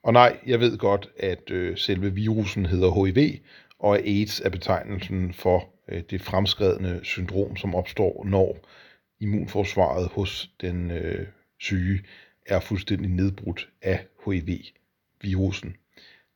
Og nej, jeg ved godt, at øh, selve virussen hedder HIV. Og AIDS er betegnelsen for det fremskredende syndrom, som opstår, når immunforsvaret hos den syge er fuldstændig nedbrudt af HIV-virusen.